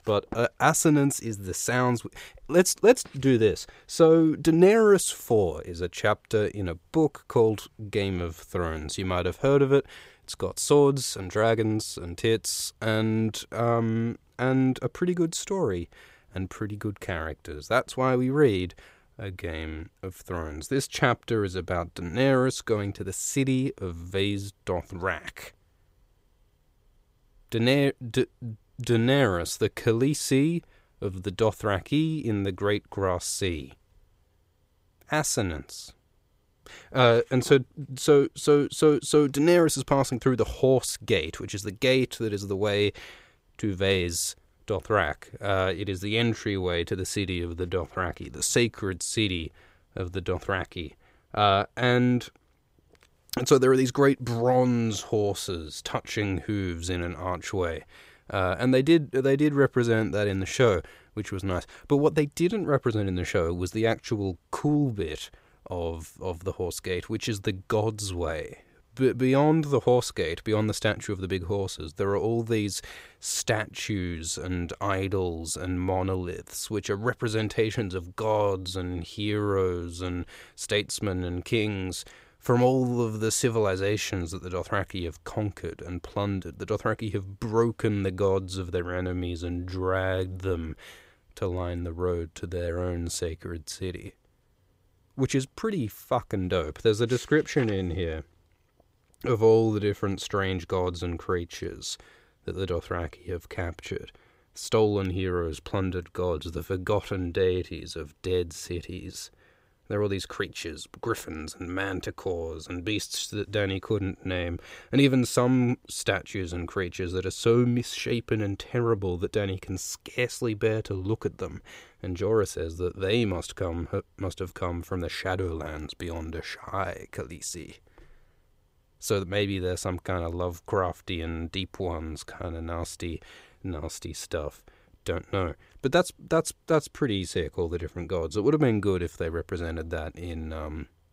but uh, assonance is the sounds. Let's let's do this. So, Daenerys 4 is a chapter in a book called Game of Thrones. You might have heard of it. It's got swords and dragons and tits and, um, and a pretty good story and pretty good characters. That's why we read A Game of Thrones. This chapter is about Daenerys going to the city of Vaze Dothrak. Da- da- Daenerys, the Khaleesi of the Dothraki in the Great Grass Sea. Assonance. Uh and so so so so so. Daenerys is passing through the Horse Gate, which is the gate that is the way to Vaes Dothrak. Uh, it is the entryway to the city of the Dothraki, the sacred city of the Dothraki, uh, and. And so there are these great bronze horses touching hooves in an archway, uh, and they did they did represent that in the show, which was nice. But what they didn't represent in the show was the actual cool bit of of the horse gate, which is the gods' way. B- beyond the horse gate, beyond the statue of the big horses, there are all these statues and idols and monoliths, which are representations of gods and heroes and statesmen and kings. From all of the civilizations that the Dothraki have conquered and plundered, the Dothraki have broken the gods of their enemies and dragged them to line the road to their own sacred city. Which is pretty fucking dope. There's a description in here of all the different strange gods and creatures that the Dothraki have captured stolen heroes, plundered gods, the forgotten deities of dead cities. There are all these creatures, griffins and manticores, and beasts that Danny couldn't name, and even some statues and creatures that are so misshapen and terrible that Danny can scarcely bear to look at them. And Jorah says that they must come—must have come from the Shadowlands beyond Ashai Khaleesi. So that maybe they're some kind of Lovecraftian, Deep Ones kind of nasty, nasty stuff. Don't know. But that's that's that's pretty sick, all the different gods. It would have been good if they represented that in um